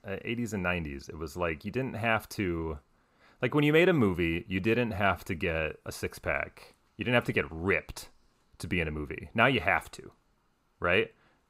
uh, 80s, and 90s. It was like you didn't have to, like, when you made a movie, you didn't have to get a six pack, you didn't have to get ripped to be in a movie. Now you have to, right?